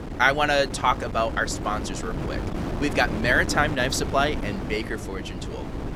i want to talk about our sponsors real quick we've got maritime knife supply and baker forging tool